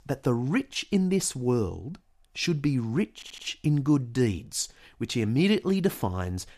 that the rich in this world should be rich in good deeds, which he immediately defines